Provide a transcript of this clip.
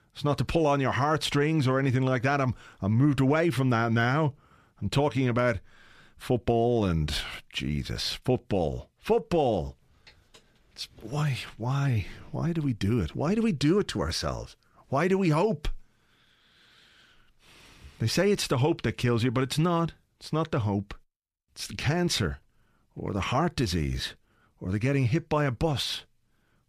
not to pull on your heartstrings or anything like that. I'm—I'm I'm moved away from that now. I'm talking about. Football and Jesus, football, football. It's, why, why, why do we do it? Why do we do it to ourselves? Why do we hope? They say it's the hope that kills you, but it's not. It's not the hope. It's the cancer or the heart disease or the getting hit by a bus